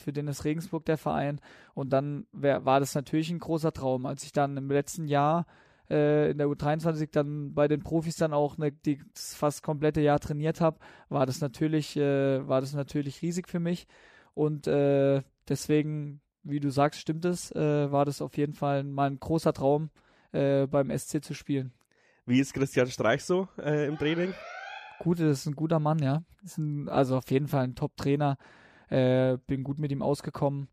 für den ist Regensburg der Verein. Und dann wär, war das natürlich ein großer Traum. Als ich dann im letzten Jahr, äh, in der U23, dann bei den Profis dann auch eine, die, das fast komplette Jahr trainiert habe, war das natürlich, äh war das natürlich riesig für mich. Und äh, deswegen wie du sagst, stimmt es, äh, war das auf jeden Fall mal ein großer Traum äh, beim SC zu spielen. Wie ist Christian Streich so äh, im Training? Gut, er ist ein guter Mann, ja. Ist ein, also auf jeden Fall ein Top-Trainer, äh, bin gut mit ihm ausgekommen,